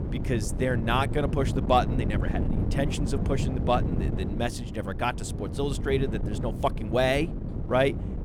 because they're not going to push the button. They never had any intentions of pushing the button. The message never got to Sports Illustrated that there's no fucking way, right?